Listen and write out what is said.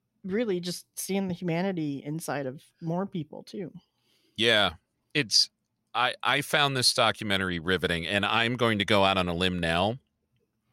really just seeing the humanity inside of more people, too. Yeah. It's, I, I found this documentary riveting and I'm going to go out on a limb now